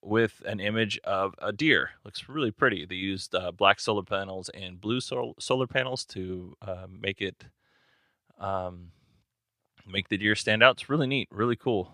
with an image of a deer. looks really pretty. They used uh, black solar panels and blue sol- solar panels to uh, make it um, make the deer stand out. It's really neat, really cool,